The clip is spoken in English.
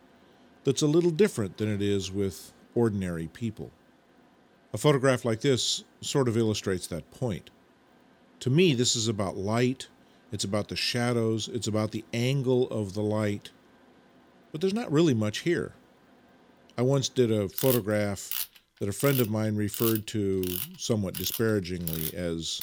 that's a little different than it is with ordinary people. A photograph like this sort of illustrates that point. To me, this is about light, it's about the shadows, it's about the angle of the light, but there's not really much here. I once did a photograph that a friend of mine referred to, somewhat disparagingly, as